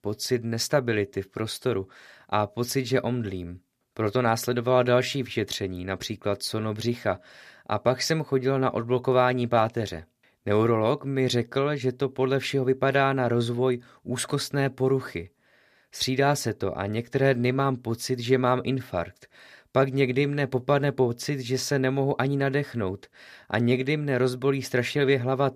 pocit nestability v prostoru a pocit, že omdlím. Proto následovala další vyšetření, například sono břicha, a pak jsem chodil na odblokování páteře. Neurolog mi řekl, že to podle všeho vypadá na rozvoj úzkostné poruchy. Střídá se to a některé dny mám pocit, že mám infarkt. Pak někdy mne popadne pocit, že se nemohu ani nadechnout. A někdy mne rozbolí strašlivě hlava